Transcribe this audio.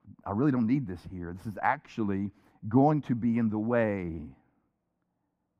I really don't need this here. This is actually going to be in the way